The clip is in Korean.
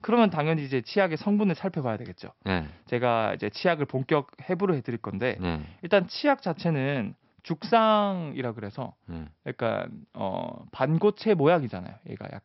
그러면 당연히 이제 치약의 성분을 살펴봐야 되겠죠. 네. 제가 이제 치약을 본격 해부로 해드릴 건데 네. 일단 치약 자체는 죽상이라 그래서 네. 약간 어, 반고체 모양이잖아요. 얘가